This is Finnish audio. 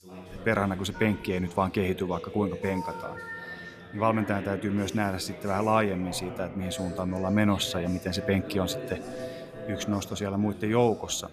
et perhana kun se penkki ei nyt vaan kehity vaikka kuinka penkataan, niin valmentajan täytyy myös nähdä sitten vähän laajemmin siitä, että mihin suuntaan me ollaan menossa ja miten se penkki on sitten yksi nosto siellä muiden joukossa.